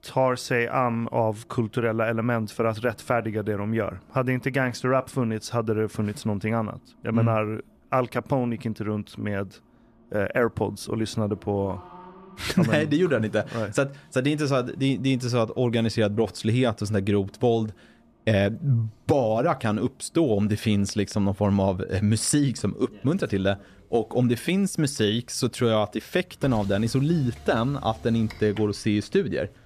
tar sig an av kulturella element för att rättfärdiga det de gör. Hade inte gangsterrap funnits hade det funnits någonting annat. Jag mm. menar, Al Capone gick inte runt med eh, airpods och lyssnade på... Man... Nej, det gjorde han inte. Så det är inte så att organiserad brottslighet och sånt grovt våld eh, bara kan uppstå om det finns liksom någon form av musik som uppmuntrar till det. Och om det finns musik så tror jag att effekten av den är så liten att den inte går att se i studier.